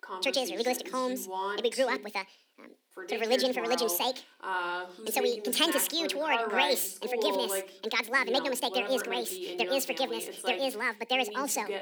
churches or legalistic homes. Maybe we grew up with a um, sort of religion for religion's sake. And so we can tend to skew toward grace and forgiveness and God's love. And make no mistake, there is grace, there is forgiveness, there is love, but there is also